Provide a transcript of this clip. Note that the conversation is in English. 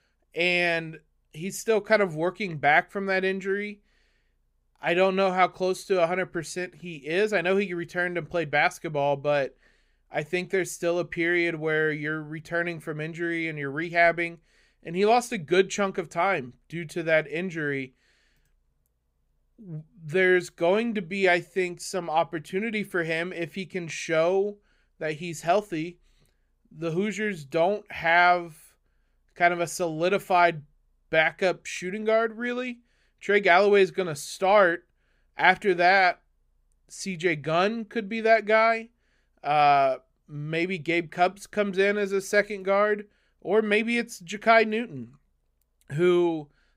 and he's still kind of working back from that injury. I don't know how close to a hundred percent he is. I know he returned and played basketball, but I think there's still a period where you're returning from injury and you're rehabbing. And he lost a good chunk of time due to that injury. There's going to be, I think, some opportunity for him if he can show that he's healthy. The Hoosiers don't have kind of a solidified backup shooting guard, really. Trey Galloway is going to start. After that, CJ Gunn could be that guy. Uh, maybe Gabe Cubs comes in as a second guard or maybe it's jakai newton who